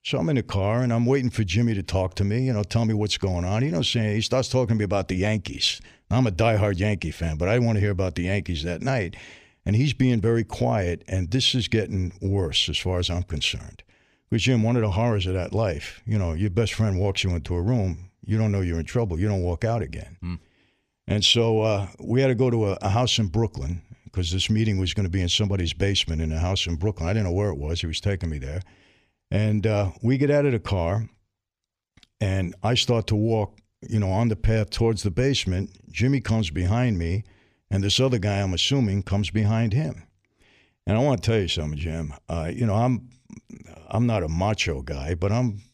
So I'm in the car and I'm waiting for Jimmy to talk to me, you know, tell me what's going on. You know, saying he starts talking to me about the Yankees. I'm a diehard Yankee fan, but I want to hear about the Yankees that night. And he's being very quiet, and this is getting worse as far as I'm concerned. Because, Jim, one of the horrors of that life, you know, your best friend walks you into a room, you don't know you're in trouble, you don't walk out again. Mm. And so uh, we had to go to a, a house in Brooklyn. Because this meeting was going to be in somebody's basement in a house in Brooklyn, I didn't know where it was. He was taking me there, and uh, we get out of the car, and I start to walk, you know, on the path towards the basement. Jimmy comes behind me, and this other guy, I'm assuming, comes behind him. And I want to tell you something, Jim. Uh, you know, I'm I'm not a macho guy, but I'm